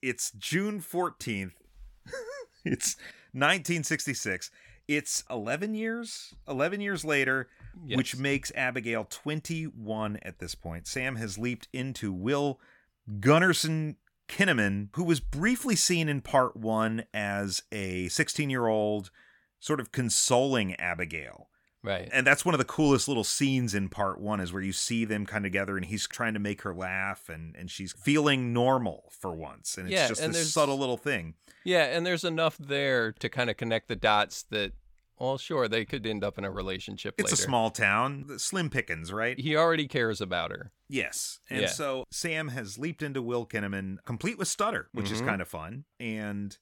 it's June 14th. it's 1966. It's 11 years, 11 years later, yes. which makes Abigail 21 at this point. Sam has leaped into will Gunnerson Kinneman, who was briefly seen in part one as a 16 year old sort of consoling Abigail. Right. And that's one of the coolest little scenes in part one is where you see them kind of together and he's trying to make her laugh and and she's feeling normal for once. And it's yeah, just a subtle little thing. Yeah. And there's enough there to kind of connect the dots that, well, sure, they could end up in a relationship. It's later. a small town. Slim Pickens, right? He already cares about her. Yes. And yeah. so Sam has leaped into Will and complete with stutter, which mm-hmm. is kind of fun. And.